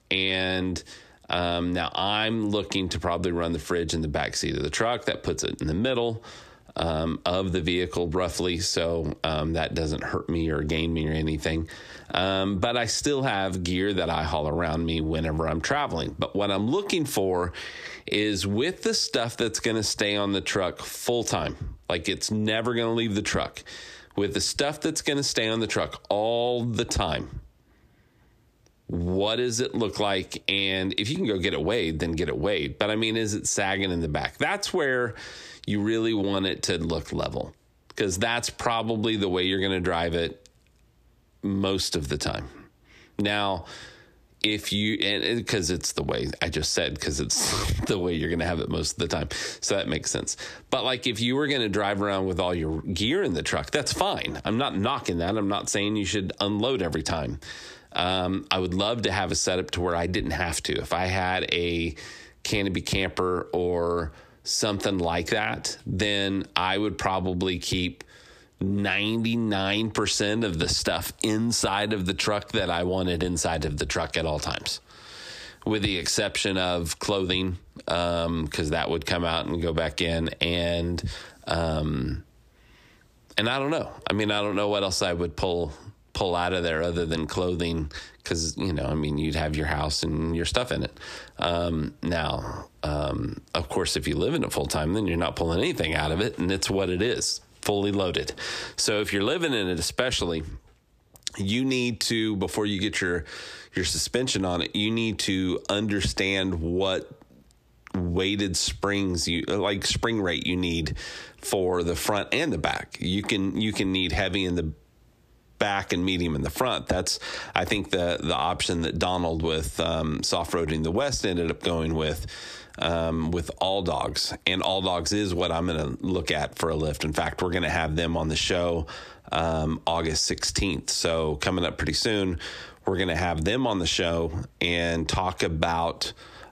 And um, now I'm looking to probably run the fridge in the back seat of the truck. That puts it in the middle um, of the vehicle, roughly. So um, that doesn't hurt me or gain me or anything. Um, but I still have gear that I haul around me whenever I'm traveling. But what I'm looking for is with the stuff that's going to stay on the truck full time, like it's never going to leave the truck. With the stuff that's going to stay on the truck all the time, what does it look like? And if you can go get it weighed, then get it weighed. But I mean, is it sagging in the back? That's where you really want it to look level because that's probably the way you're going to drive it most of the time. Now, if you, and because it's the way I just said, because it's the way you're going to have it most of the time. So that makes sense. But like if you were going to drive around with all your gear in the truck, that's fine. I'm not knocking that. I'm not saying you should unload every time. Um, I would love to have a setup to where I didn't have to. If I had a canopy camper or something like that, then I would probably keep. Ninety nine percent of the stuff inside of the truck that I wanted inside of the truck at all times, with the exception of clothing, because um, that would come out and go back in, and um, and I don't know. I mean, I don't know what else I would pull pull out of there other than clothing, because you know, I mean, you'd have your house and your stuff in it. Um, now, um, of course, if you live in it full time, then you're not pulling anything out of it, and it's what it is fully loaded. So if you're living in it especially, you need to, before you get your your suspension on it, you need to understand what weighted springs you like spring rate you need for the front and the back. You can you can need heavy in the back and medium in the front. That's I think the the option that Donald with um soft road in the west ended up going with um, with all dogs and all dogs is what i'm gonna look at for a lift in fact we're gonna have them on the show um, august 16th so coming up pretty soon we're gonna have them on the show and talk about